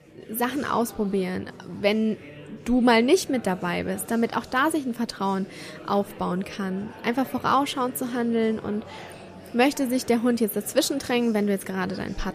Sachen ausprobieren. Wenn du mal nicht mit dabei bist, damit auch da sich ein Vertrauen aufbauen kann. Einfach vorausschauend zu handeln und möchte sich der Hund jetzt dazwischen drängen, wenn du jetzt gerade deinen